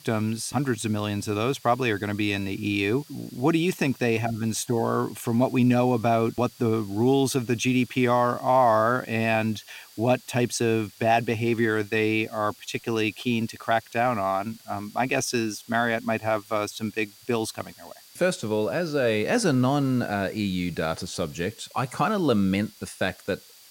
hundreds of millions of those probably are going to be in the EU. What do you think they have in store? From what we know about what the rules of the GDPR are, and what types of bad behavior they are particularly keen to crack down on, um, my guess is Marriott might have uh, some big bills coming their way. First of all, as a as a non uh, EU data subject, I kind of lament the fact that